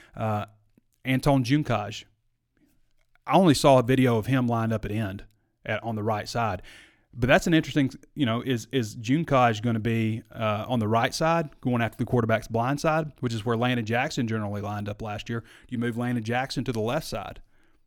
Uh, Anton Junkaj. I only saw a video of him lined up at end. At, on the right side. But that's an interesting, you know, is, is June Kaj going to be uh on the right side, going after the quarterback's blind side, which is where Landon Jackson generally lined up last year? You move Landon Jackson to the left side.